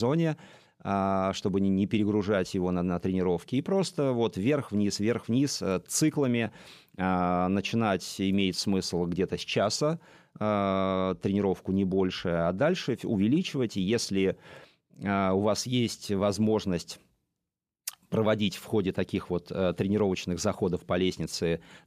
чтобы не перегружать его на, на тренировки. И просто вот вверх-вниз, вверх-вниз, циклами. Начинать имеет смысл где-то с часа. Тренировку не больше, а дальше увеличивать. Если у вас есть возможность проводить в ходе таких вот э, тренировочных заходов по лестнице